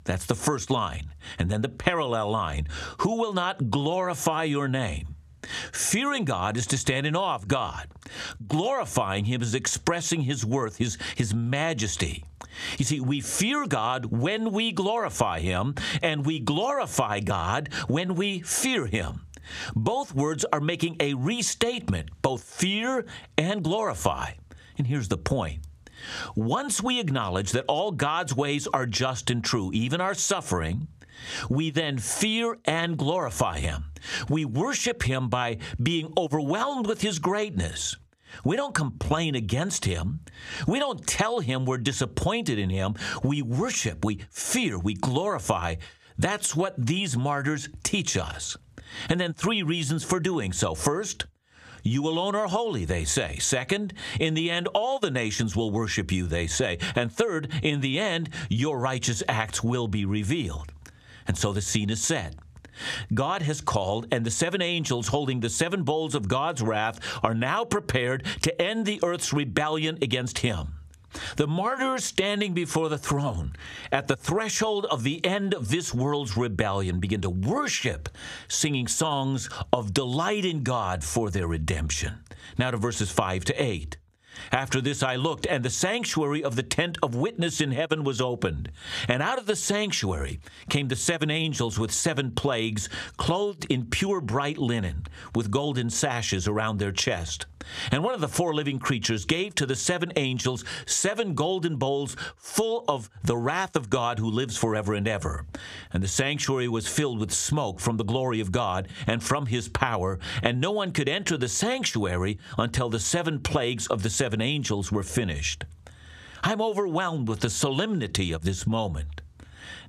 that's the first line and then the parallel line who will not glorify your name fearing god is to stand in awe of god glorifying him is expressing his worth his his majesty you see, we fear God when we glorify Him, and we glorify God when we fear Him. Both words are making a restatement both fear and glorify. And here's the point once we acknowledge that all God's ways are just and true, even our suffering, we then fear and glorify Him. We worship Him by being overwhelmed with His greatness. We don't complain against Him. We don't tell him we're disappointed in him. We worship, we fear, we glorify. That's what these martyrs teach us. And then three reasons for doing so. First, you alone are holy, they say. Second, in the end, all the nations will worship you, they say. And third, in the end, your righteous acts will be revealed. And so the scene is set. God has called, and the seven angels holding the seven bowls of God's wrath are now prepared to end the earth's rebellion against him. The martyrs standing before the throne at the threshold of the end of this world's rebellion begin to worship, singing songs of delight in God for their redemption. Now to verses 5 to 8. After this I looked, and the sanctuary of the tent of witness in heaven was opened. And out of the sanctuary, Came the seven angels with seven plagues, clothed in pure bright linen, with golden sashes around their chest. And one of the four living creatures gave to the seven angels seven golden bowls full of the wrath of God who lives forever and ever. And the sanctuary was filled with smoke from the glory of God and from his power, and no one could enter the sanctuary until the seven plagues of the seven angels were finished. I'm overwhelmed with the solemnity of this moment.